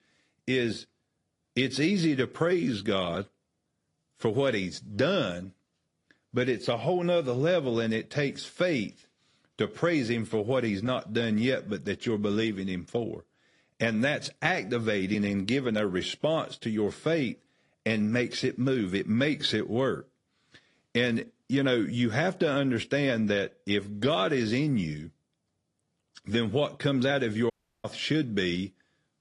is it's easy to praise god for what he's done but it's a whole nother level and it takes faith to praise him for what he's not done yet but that you're believing him for and that's activating and giving a response to your faith and makes it move, it makes it work. And you know, you have to understand that if God is in you, then what comes out of your mouth should be